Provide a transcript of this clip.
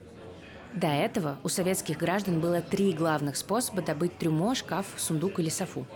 До этого у советских граждан было три главных способа добыть трюмо, шкаф, сундук или софу.